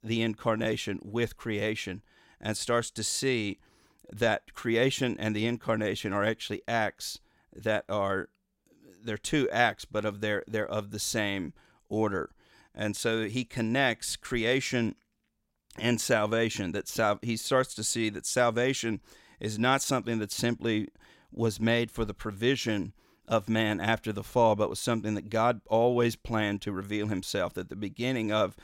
the incarnation with creation and starts to see that creation and the incarnation are actually acts that are they're two acts but of their they're of the same order and so he connects creation and salvation that sal- he starts to see that salvation is not something that simply was made for the provision of man after the fall but was something that god always planned to reveal himself that the beginning of